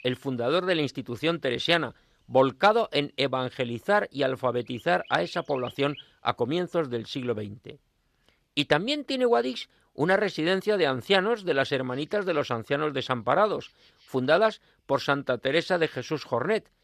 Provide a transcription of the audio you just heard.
el fundador de la institución teresiana, volcado en evangelizar y alfabetizar a esa población a comienzos del siglo XX. Y también tiene Guadix una residencia de ancianos de las hermanitas de los ancianos desamparados, fundadas por Santa Teresa de Jesús Jornet,